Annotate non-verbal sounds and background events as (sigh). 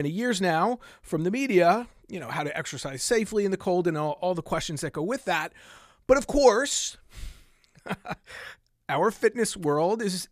years now from the media you know how to exercise safely in the cold and all, all the questions that go with that but of course (laughs) Our fitness world is,